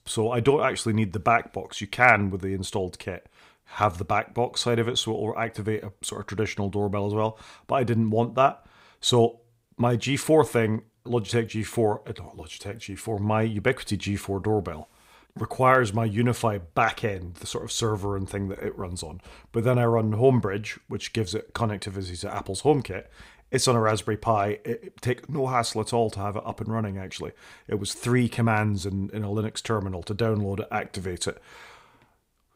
So I don't actually need the back box. You can, with the installed kit, have the back box side of it. So it'll activate a sort of traditional doorbell as well. But I didn't want that. So my G4 thing, Logitech G4, not Logitech G4, my Ubiquiti G4 doorbell requires my Unify backend, the sort of server and thing that it runs on. But then I run HomeBridge, which gives it connectivity to Apple's HomeKit, it's on a Raspberry Pi. It takes no hassle at all to have it up and running, actually. It was three commands in, in a Linux terminal to download it, activate it,